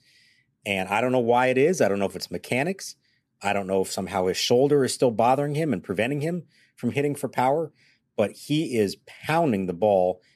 And I don't know why it is. I don't know if it's mechanics. I don't know if somehow his shoulder is still bothering him and preventing him from hitting for power. But he is pounding the ball